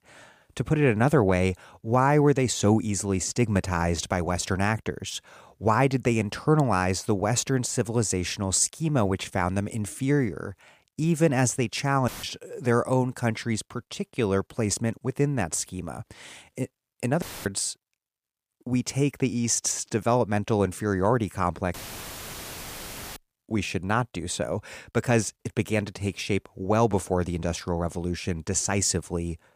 To put it another way, why were they so easily stigmatized by Western actors? Why did they internalize the Western civilizational schema which found them inferior, even as they challenged their own country's particular placement within that schema? In other words, we take the East's developmental inferiority complex we should not do so, because it began to take shape well before the Industrial Revolution decisively